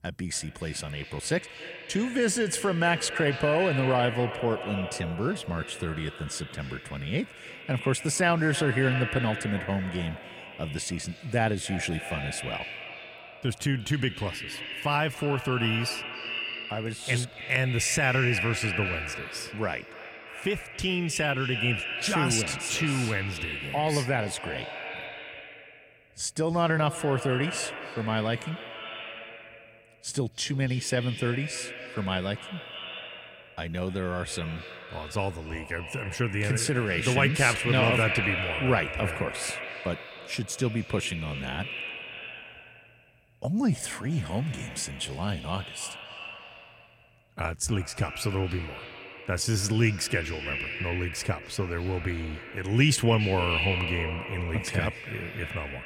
at BC Place on April 6th. Two visits from Max Crapo and the rival Portland Timbers, March thirtieth and September twenty eighth. And of course the Sounders are here in the penultimate home game of the season. That is usually fun as well. There's two two big pluses. Five four thirties. I was and, just, and the Saturdays versus the Wednesdays. Right. Fifteen Saturday games, just two, two Wednesday games. All of that is great. Yeah. Still not enough four thirties for my liking. Still too many seven thirties for my liking I know there are some well it's all the league I'm, I'm sure the considerations. the White Caps would no, love of, that to be more but, right yeah. of course but should still be pushing on that only 3 home games in July and August uh it's league's cup so there will be more that's this is league schedule remember no league's cup so there will be at least one more home game in league's okay. cup if not